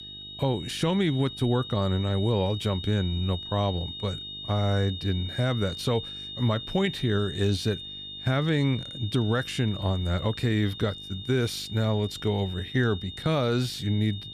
oh show me what to work on and i will i'll jump in no problem but i didn't have that so my point here is that having direction on that okay you've got to this now let's go over here because you need to